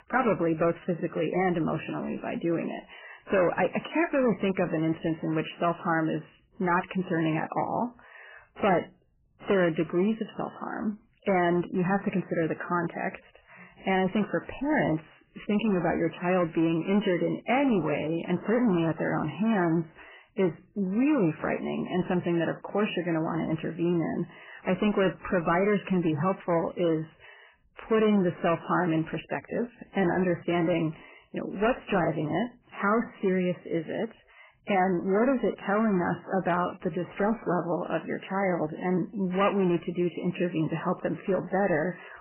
probably both physically and emotionally by doing it so i, I can't really think of an instance in which self-harm is not concerning at all but there are degrees of self-harm and you have to consider the context and i think for parents thinking about your child being injured in any way and certainly at their own hands is really frightening and something that of course you're going to want to intervene in i think where providers can be helpful is putting the self-harm in perspective and understanding you know what's driving it how serious is it and what is it telling us about the distress level of your child and what we need to do to intervene to help them feel better